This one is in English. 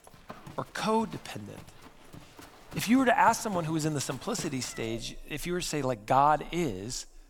or codependent. If you were to ask someone who is in the simplicity stage, if you were to say, like God is,